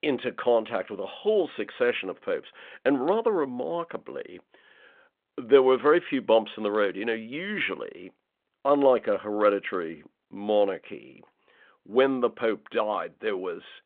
into contact with a whole succession of popes and rather remarkably there were very few bumps in the road you know usually unlike a hereditary monarchy, when the Pope died, there was